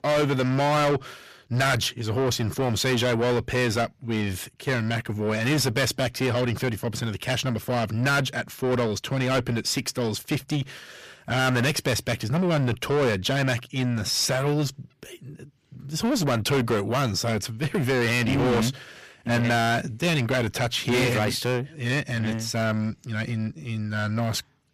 over the mile Nudge is a horse in form. CJ Waller pairs up with Karen McAvoy. And it is the best back here holding 35% of the cash. Number five, Nudge at $4.20. Opened at $6.50. Um, the next best back is number one Natoya. J Mac in the saddles. This horse has won two group one, so it's a very, very handy mm-hmm. horse. And yeah. uh, down in greater touch here. He race too. Yeah, and yeah. it's um, you know, in in a nice